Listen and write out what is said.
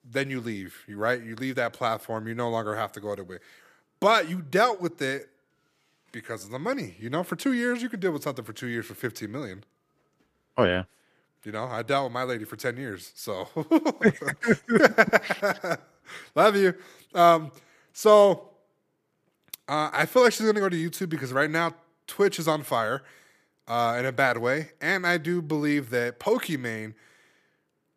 then you leave, You right? You leave that platform, you no longer have to go to it. Away. But you dealt with it because of the money. You know, for two years, you could deal with something for two years for 15 million. Oh, yeah. You know, I dealt with my lady for 10 years, so. Love you. Um, so, uh, I feel like she's going to go to YouTube because right now Twitch is on fire uh, in a bad way. And I do believe that Pokimane